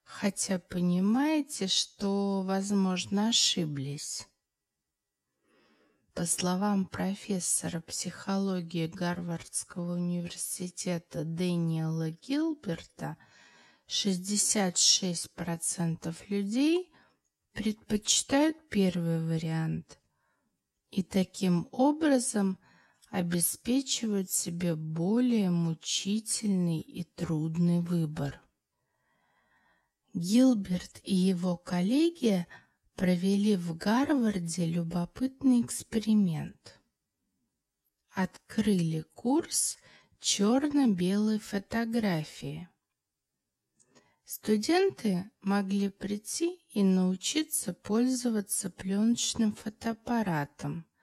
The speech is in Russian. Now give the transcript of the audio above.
хотя понимаете, что, возможно, ошиблись? По словам профессора психологии Гарвардского университета Дэниела Гилберта, 66% людей предпочитают первый вариант и таким образом обеспечивают себе более мучительный и трудный выбор. Гилберт и его коллеги провели в Гарварде любопытный эксперимент. Открыли курс черно-белой фотографии. Студенты могли прийти и научиться пользоваться пленочным фотоаппаратом